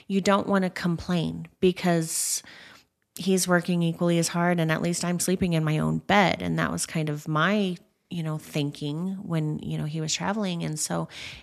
you don't want to complain because he's working equally as hard. And at least I'm sleeping in my own bed. And that was kind of my, you know, thinking when, you know, he was traveling. And so